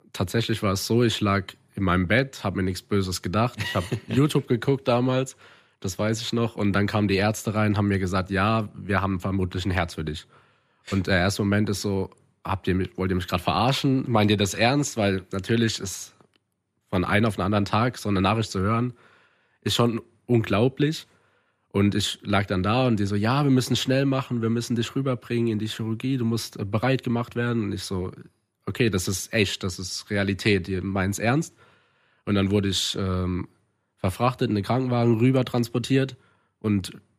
tatsächlich war es so, ich lag in meinem Bett, hab mir nichts Böses gedacht, ich habe YouTube geguckt damals, das weiß ich noch und dann kamen die Ärzte rein, haben mir gesagt, ja, wir haben vermutlich ein Herz für dich. Und der erste Moment ist so, habt ihr wollt ihr mich gerade verarschen? Meint ihr das ernst? Weil natürlich ist von einem auf den anderen Tag so eine Nachricht zu hören, ist schon unglaublich. Und ich lag dann da und die so, ja, wir müssen schnell machen, wir müssen dich rüberbringen in die Chirurgie, du musst bereit gemacht werden. Und ich so, okay, das ist echt, das ist Realität, ihr meint es ernst? Und dann wurde ich ähm, verfrachtet in den Krankenwagen, rüber transportiert und